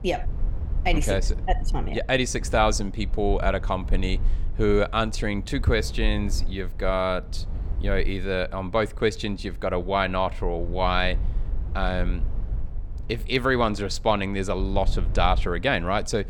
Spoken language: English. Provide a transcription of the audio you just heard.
yep. okay, so, the thousand yeah. yeah 86 thousand people at a company who are answering two questions you've got you know either on both questions you've got a why not or a why um if everyone's responding, there's a lot of data again, right? So,